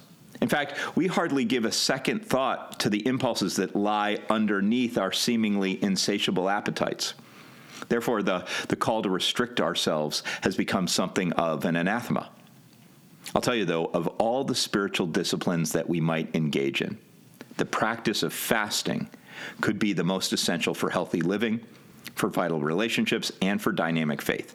In fact, we hardly give a second thought to the impulses that lie underneath our seemingly insatiable appetites. Therefore, the, the call to restrict ourselves has become something of an anathema. I'll tell you though, of all the spiritual disciplines that we might engage in, the practice of fasting could be the most essential for healthy living, for vital relationships, and for dynamic faith.